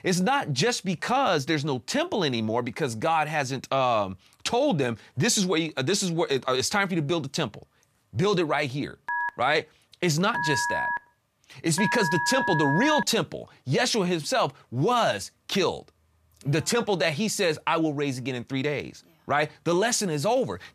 it's not just because there's no temple anymore because god hasn't um, told them this is where you, uh, this is where it, uh, it's time for you to build a temple build it right here right it's not just that. It's because the temple, the real temple, Yeshua himself, was killed. The wow. temple that he says, I will raise again in three days, yeah. right? The lesson is over.